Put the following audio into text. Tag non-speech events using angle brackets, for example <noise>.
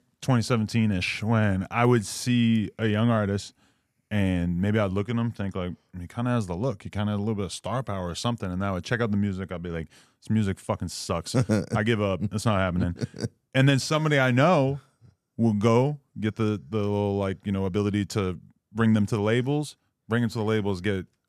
ish when I would see a young artist and maybe I'd look at him think like he kinda has the look. He kinda has a little bit of star power or something. And I would check out the music. I'd be like, this music fucking sucks. <laughs> I give up. It's not happening. <laughs> and then somebody I know will go get the the little like, you know, ability to bring them to the labels, bring them to the labels, get